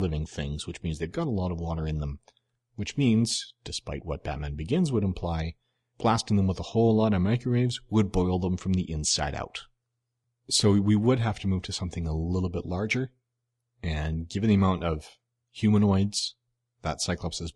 living things which means they've got a lot of water in them which means despite what batman begins would imply blasting them with a whole lot of microwaves would boil them from the inside out. so we would have to move to something a little bit larger and given the amount of. Humanoids that Cyclops has